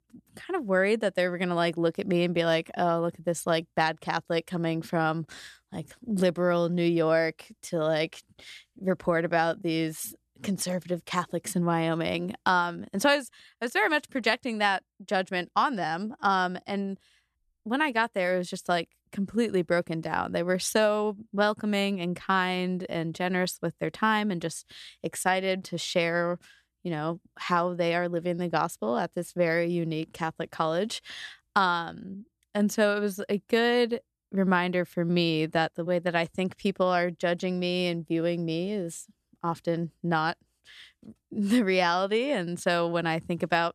kind of worried that they were going to like look at me and be like oh look at this like bad catholic coming from like liberal new york to like report about these conservative Catholics in Wyoming um, and so I was I was very much projecting that judgment on them um, and when I got there it was just like completely broken down. They were so welcoming and kind and generous with their time and just excited to share you know how they are living the gospel at this very unique Catholic college um, and so it was a good reminder for me that the way that I think people are judging me and viewing me is, Often not the reality, and so when I think about